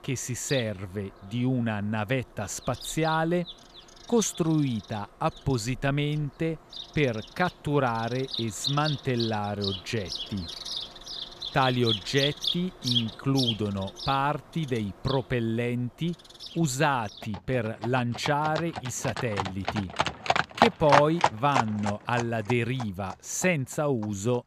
che si serve di una navetta spaziale costruita appositamente per catturare e smantellare oggetti. Tali oggetti includono parti dei propellenti usati per lanciare i satelliti, che poi vanno alla deriva senza uso